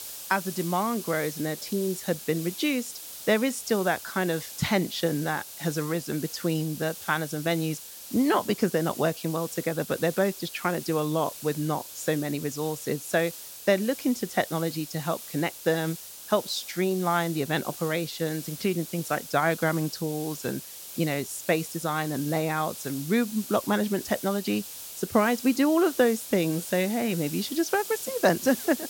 as the demand grows and their teams have been reduced there is still that kind of tension that has arisen between the planners and venues not because they're not working well together but they're both just trying to do a lot with not so many resources so they're looking to technology to help connect them help streamline the event operations including things like diagramming tools and you know space design and layouts and room block management technology surprise we do all of those things so hey maybe you should just work with event